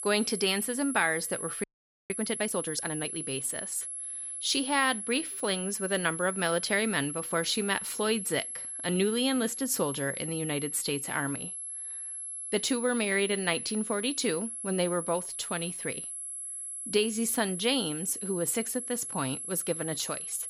Going to dances and bars that were frequented by soldiers on a nightly basis. She had brief flings with a number of military men before she met Floyd Zick, a newly enlisted soldier in the United States Army. The two were married in 1942 when they were both 23. Daisy's son James, who was six at this point, was given a choice.